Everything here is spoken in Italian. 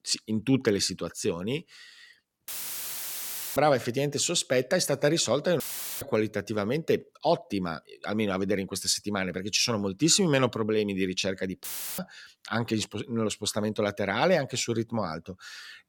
sì, in tutte le situazioni, però sembrava effettivamente sospetta è stata risolta in maniera qualitativamente ottima, almeno a vedere in queste settimane, perché ci sono moltissimi meno problemi di ricerca di palla, anche sp- nello spostamento laterale e anche sul ritmo alto.